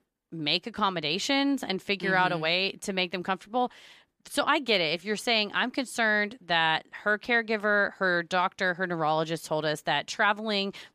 make accommodations and figure mm-hmm. out a way to make them comfortable. So I get it. If you're saying, I'm concerned that her caregiver, her doctor, her neurologist told us that traveling